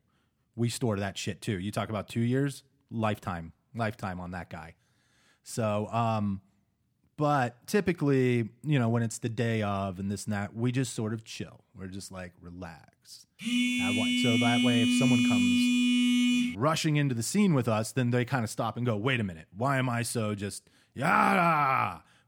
we store that shit too. You talk about two years, lifetime, lifetime on that guy. So, um, but typically, you know, when it's the day of and this and that, we just sort of chill. We're just like relaxed. So that way if someone comes rushing into the scene with us, then they kind of stop and go, wait a minute, why am I so just Yada?